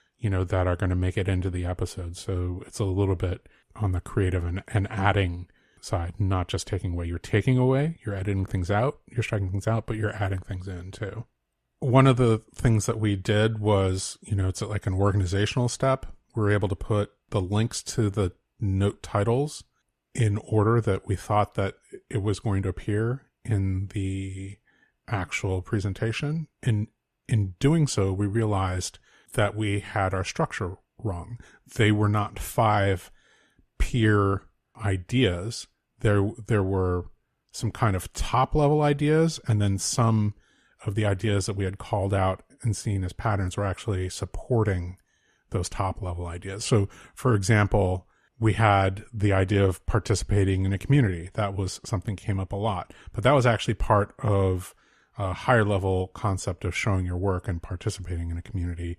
you know that are going to make it into the episode so it's a little bit on the creative and, and adding side not just taking away you're taking away you're editing things out you're striking things out but you're adding things in too one of the things that we did was you know it's like an organizational step we were able to put the links to the note titles in order that we thought that it was going to appear in the actual presentation in in doing so we realized that we had our structure wrong they were not five peer ideas there there were some kind of top level ideas and then some of the ideas that we had called out and seen as patterns were actually supporting those top level ideas so for example we had the idea of participating in a community that was something that came up a lot but that was actually part of a higher level concept of showing your work and participating in a community,